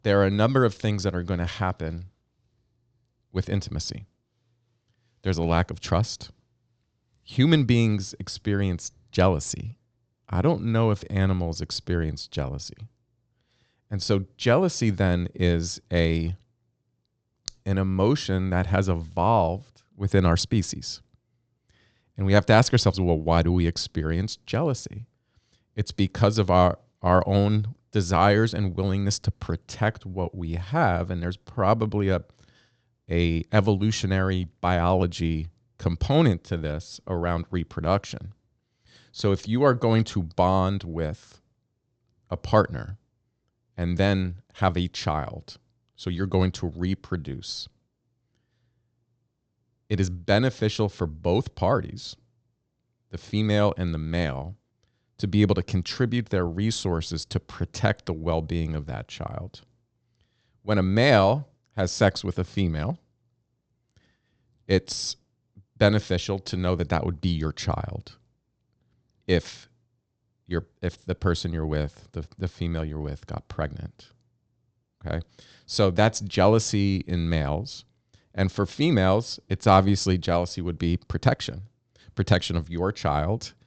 there are a number of things that are going to happen with intimacy. There's a lack of trust. Human beings experience jealousy. I don't know if animals experience jealousy. And so, jealousy then is a an emotion that has evolved within our species and we have to ask ourselves well why do we experience jealousy it's because of our, our own desires and willingness to protect what we have and there's probably a, a evolutionary biology component to this around reproduction so if you are going to bond with a partner and then have a child so, you're going to reproduce. It is beneficial for both parties, the female and the male, to be able to contribute their resources to protect the well being of that child. When a male has sex with a female, it's beneficial to know that that would be your child if, you're, if the person you're with, the, the female you're with, got pregnant. Okay. So that's jealousy in males. And for females, it's obviously jealousy would be protection. Protection of your child